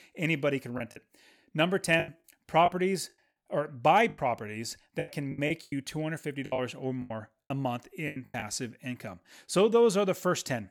anybody can rent it. Number 10, properties or buy properties that can make you $250 or more a month in passive income. So those are the first 10.